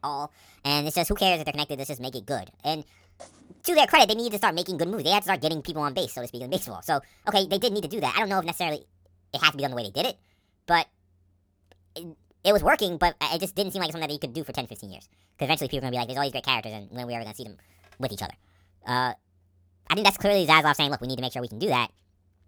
all. And it's just, who cares if they're connected? Let's just make it good. And to their credit, they needed to start making good movies. They had to start getting people on base, so to speak, in baseball. So, okay, they did need to do that. I don't know if necessarily it had to be done the way they did it, but it, it was working, but it just didn't seem like it's something that you could do for 10, 15 years. Because eventually people are going to be like, "There's all these great characters, and when are we ever going to see them with each other?" Uh, I think that's clearly Zaslav saying, "Look, we need to make sure we can do that."